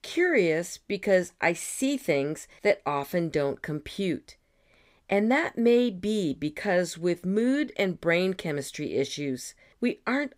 Curious because I see things that often don't compute. And that may be because with mood and brain chemistry issues, we aren't